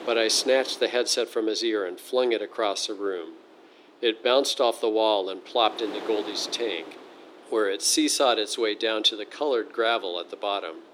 but I snatched the headset from his ear and flung it across the room. It bounced off the wall and plopped into Goldie's tank, where it seesawed its way down to the colored gravel at the bottom.